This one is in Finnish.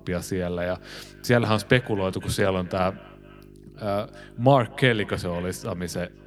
siellä ja siellähän on spekuloitu, kun siellä on tämä Mark Kelly, kun se oli se